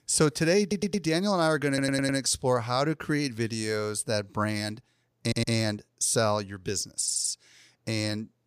So today Daniel and I are going to explore how to create videos that brand and sell your business. And